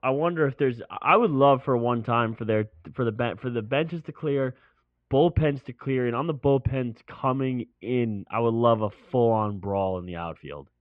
I wonder if there's. I would love for one time for their for the for the benches to clear. Bullpens to clear, and on the bullpens coming in, I would love a full on brawl in the outfield.